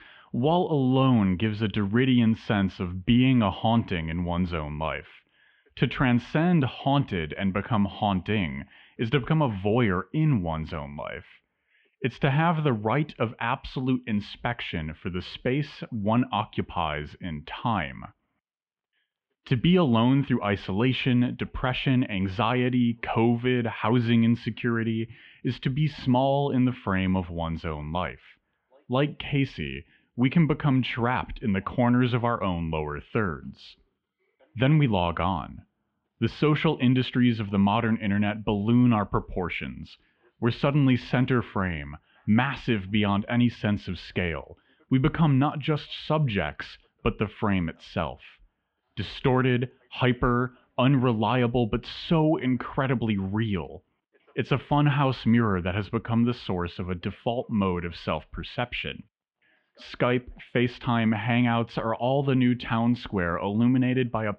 while alone gives a Derridian sense of being a haunting in one's own life, to transcend haunted and become haunting is to become a voyeur in one's own life. It's to have the right of absolute inspection for the space one occupies in time. To be alone through isolation, depression, anxiety, COVID, housing insecurity, is to be small in the frame of one's own life. Like Casey, we can become trapped in the corners of our own lower thirds. Then we log on. The social industries of the modern internet balloon our proportions. We're suddenly center frame, massive beyond any sense of scale. We become not just subjects, but the frame itself. Distorted, hyper, unreliable, but so incredibly real. It's a funhouse mirror that has become the source of a default mode of self perception. Skype, FaceTime, Hangouts are all the new town square illuminated by a